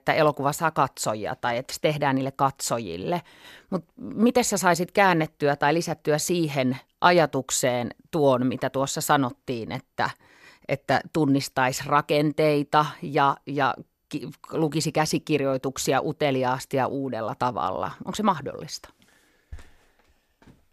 elokuva saa katsojia tai että tehdään niille katsojille. Mutta miten sä saisit käännettyä tai lisättyä siihen ajatukseen tuon, mitä tuossa sanottiin, että, että tunnistaisi rakenteita ja, ja lukisi käsikirjoituksia uteliaasti ja uudella tavalla? Onko se mahdollista?